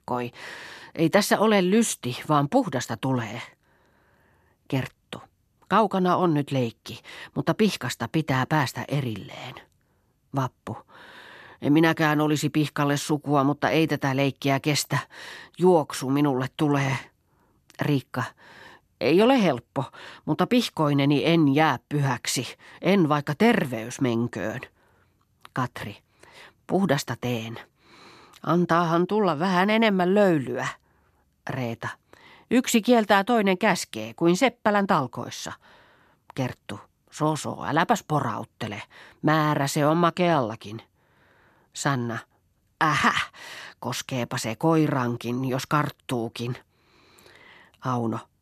Ei tässä ole lysti, vaan puhdasta tulee. Kerttu. Kaukana on nyt leikki, mutta pihkasta pitää päästä erilleen. Vappu. En minäkään olisi pihkalle sukua, mutta ei tätä leikkiä kestä. Juoksu minulle tulee. Riikka, ei ole helppo, mutta pihkoineni en jää pyhäksi. En vaikka terveys Katri, puhdasta teen. Antaahan tulla vähän enemmän löylyä. Reeta, yksi kieltää toinen käskee kuin seppälän talkoissa. Kerttu, Soso, äläpäs porauttele. Määrä se on makeallakin. Sanna, ähä, koskeepa se koirankin, jos karttuukin. Auno,